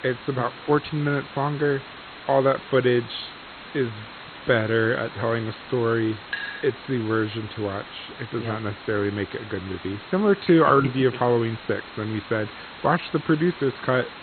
It's about 14 minutes longer. All that footage is better at telling a story it's the version to watch it does yep. not necessarily make it a good movie similar to our review of halloween six when we said watch the producers cut